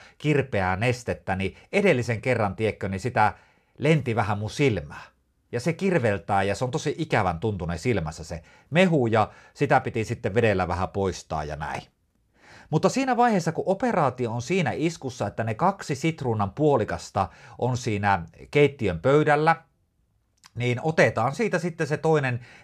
kirpeää nestettä, niin edellisen kerran, tiekkö, niin sitä lenti vähän mun silmää. Ja se kirveltää ja se on tosi ikävän tuntunut silmässä se mehu ja sitä piti sitten vedellä vähän poistaa ja näin. Mutta siinä vaiheessa, kun operaatio on siinä iskussa, että ne kaksi sitruunan puolikasta on siinä keittiön pöydällä, niin otetaan siitä sitten se toinen